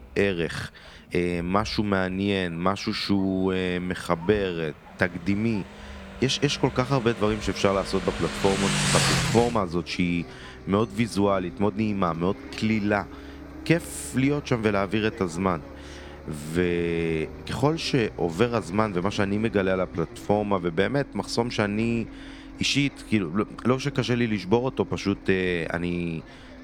ערך, uh, משהו מעניין, משהו שהוא uh, מחבר, uh, תקדימי. יש, יש כל כך הרבה דברים שאפשר לעשות בפלטפורמות, בפלטפורמה הזאת שהיא מאוד ויזואלית, מאוד נעימה, מאוד קלילה. כיף להיות שם ולהעביר את הזמן. וככל שעובר הזמן ומה שאני מגלה על הפלטפורמה ובאמת מחסום שאני... אישית כאילו לא שקשה לי לשבור אותו פשוט אני